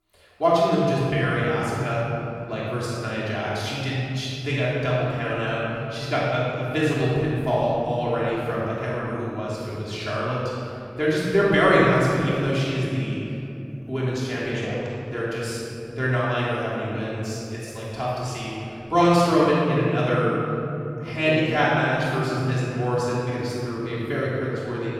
Watching them just bury Asuka like versus Nia Jax. She didn't... She, they got a double count out. She's got a, a visible pinfall already from... I can't remember who it was if it was Charlotte. They're just... They're burying Asuka even though she is the... Women's Champion. Champ. They're just they're not letting her have any wins. It's like tough to see Braun Strowman in another handicap, handicap. match versus Miz and Morrison. We had to sit through a very worthy